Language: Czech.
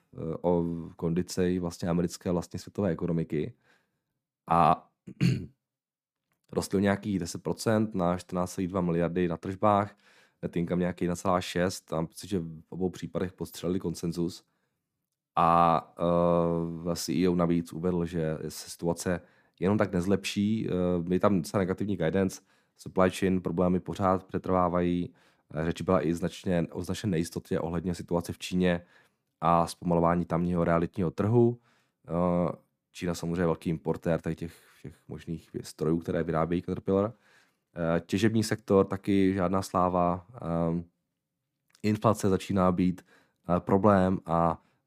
o kondici vlastně americké vlastně světové ekonomiky. A rostl nějaký 10% na 14,2 miliardy na tržbách. netinkam nějaký 1,6. Tam pocit, že v obou případech postřelili konsenzus. A, a CEO navíc uvedl, že se situace jenom tak nezlepší. Je tam docela negativní guidance, supply chain, problémy pořád přetrvávají. Řeči byla i značně označen nejistotě ohledně situace v Číně a zpomalování tamního realitního trhu. Čína samozřejmě je velký importér tady těch všech možných strojů, které vyrábějí Caterpillar. Těžební sektor, taky žádná sláva. Inflace začíná být problém a